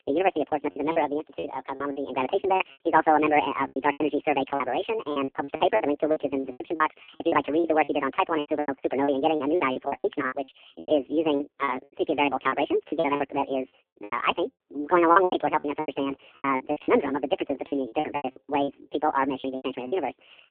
the University of Portsmouth. He's a member of the Institute of Cosmology and Gravitation there. He's also a member of the Dark Energy Survey Collaboration and. And published a paper, the link to which is in the description box. If you would like to read the work he did on type 1a supernovae supernova and getting a new value for h naught, which it is using uh, Cepheid variable calibrations to get an ember that is, uh, I think, going a long way toward helping us understand uh, this conundrum of the differences between the different various ways people are measuring the expansion rate of the universe